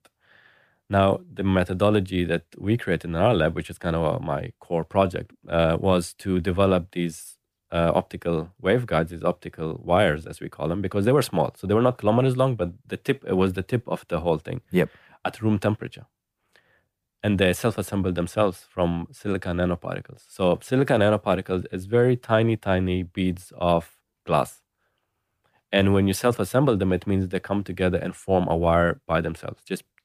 Now the methodology that we created in our lab which is kind of my core project uh, was to develop these uh, optical waveguides these optical wires as we call them because they were small so they were not kilometers long but the tip it was the tip of the whole thing yep. at room temperature and they self assemble themselves from silica nanoparticles so silica nanoparticles is very tiny tiny beads of glass and when you self assemble them it means they come together and form a wire by themselves just